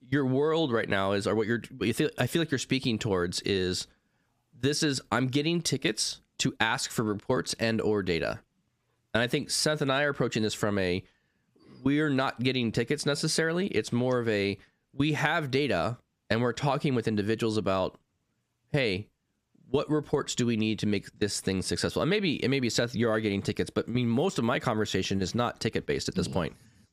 your world right now is, or what you're, what you feel, I feel like you're speaking towards is, this is I'm getting tickets to ask for reports and or data, and I think Seth and I are approaching this from a, we're not getting tickets necessarily. It's more of a, we have data and we're talking with individuals about, hey, what reports do we need to make this thing successful? And maybe, and maybe Seth, you are getting tickets, but I mean, most of my conversation is not ticket based at this point.